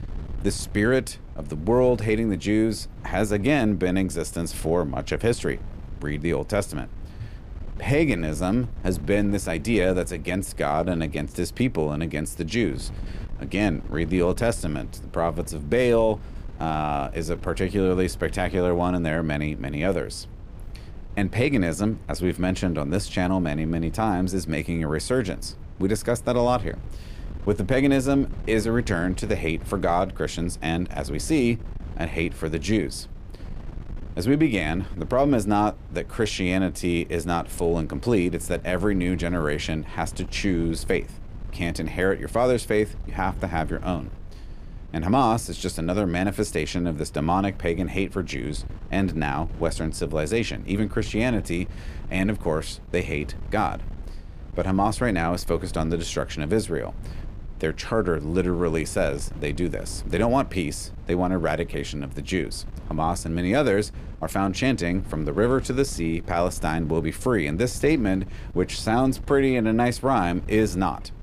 the spirit of the world hating the jews has again been in existence for much of history read the old testament paganism has been this idea that's against god and against his people and against the jews again read the old testament the prophets of baal uh, is a particularly spectacular one and there are many many others. And paganism, as we've mentioned on this channel many, many times, is making a resurgence. We discussed that a lot here. With the paganism, is a return to the hate for God, Christians, and as we see, a hate for the Jews. As we began, the problem is not that Christianity is not full and complete, it's that every new generation has to choose faith. You can't inherit your father's faith, you have to have your own. And Hamas is just another manifestation of this demonic pagan hate for Jews and now Western civilization, even Christianity, and of course they hate God. But Hamas right now is focused on the destruction of Israel. Their charter literally says they do this. They don't want peace, they want eradication of the Jews. Hamas and many others are found chanting, From the river to the sea, Palestine will be free. And this statement, which sounds pretty in a nice rhyme, is not.